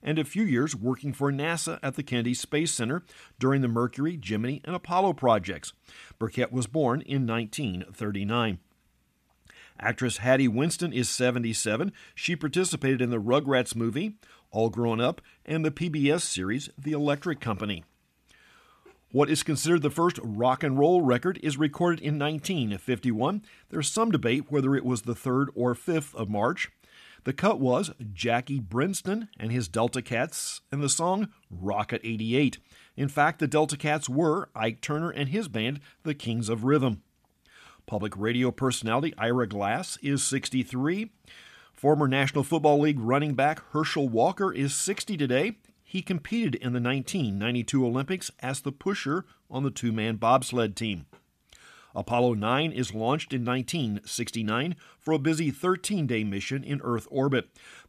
and a few years working for NASA at the Kennedy Space Center during the Mercury, Gemini, and Apollo projects. Burkett was born in 1939 actress hattie winston is 77 she participated in the rugrats movie all grown up and the pbs series the electric company what is considered the first rock and roll record is recorded in 1951 there's some debate whether it was the third or fifth of march the cut was jackie brinston and his delta cats and the song rocket 88 in fact the delta cats were ike turner and his band the kings of rhythm Public radio personality Ira Glass is 63. Former National Football League running back Herschel Walker is 60 today. He competed in the 1992 Olympics as the pusher on the two man bobsled team. Apollo 9 is launched in 1969 for a busy 13 day mission in Earth orbit.